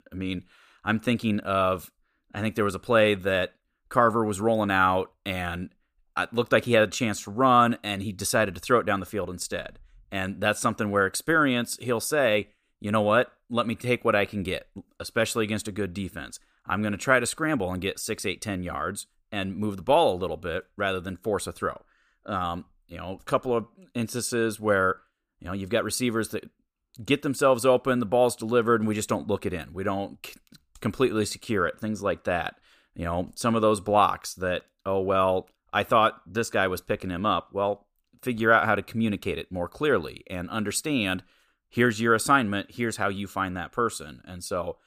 I mean, I'm thinking of, I think there was a play that Carver was rolling out and it looked like he had a chance to run and he decided to throw it down the field instead. And that's something where experience, he'll say, you know what let me take what i can get especially against a good defense i'm going to try to scramble and get 6 8 10 yards and move the ball a little bit rather than force a throw um, you know a couple of instances where you know you've got receivers that get themselves open the ball's delivered and we just don't look it in we don't c- completely secure it things like that you know some of those blocks that oh well i thought this guy was picking him up well figure out how to communicate it more clearly and understand Here's your assignment. Here's how you find that person. And so